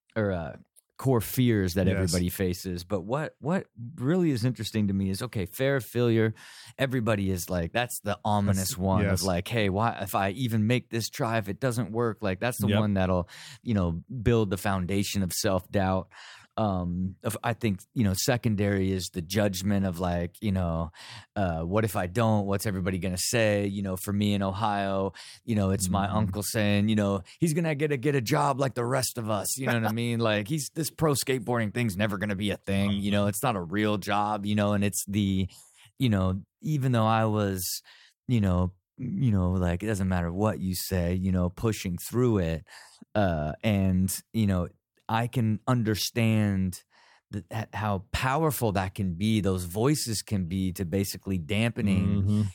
or. Uh, Core fears that yes. everybody faces, but what what really is interesting to me is okay, fair of failure. Everybody is like that's the ominous that's, one yes. of like, hey, why if I even make this try if it doesn't work, like that's the yep. one that'll you know build the foundation of self doubt. Um of I think, you know, secondary is the judgment of like, you know, uh, what if I don't? What's everybody gonna say? You know, for me in Ohio, you know, it's my uncle saying, you know, he's gonna get a get a job like the rest of us. You know what I mean? Like he's this pro skateboarding thing's never gonna be a thing, you know, it's not a real job, you know, and it's the you know, even though I was, you know, you know, like it doesn't matter what you say, you know, pushing through it. Uh and you know, I can understand that, that, how powerful that can be. Those voices can be to basically dampening mm-hmm.